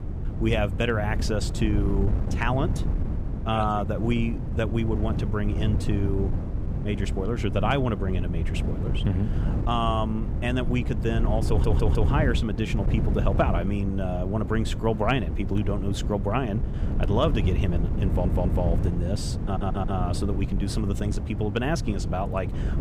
We have better access to talent uh, okay. that we that we would want to bring into major spoilers or that i want to bring into major spoilers mm-hmm. um, and that we could then also hire some additional people to help out i mean uh, i want to bring scroll brian and people who don't know scroll brian i'd love to get him in, involved in this uh, so that we can do some of the things that people have been asking us about like